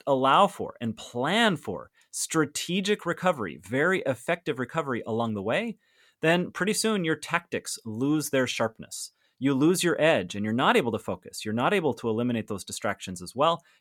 allow for and plan for strategic recovery, very effective recovery along the way, then pretty soon your tactics lose their sharpness. You lose your edge and you're not able to focus. You're not able to eliminate those distractions as well.